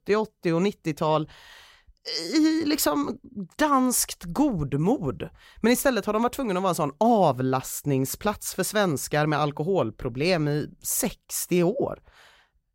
80 och 90-tal i liksom danskt godmod, men istället har de varit tvungna att vara en sån avlastningsplats för svenskar med alkoholproblem i 60 år.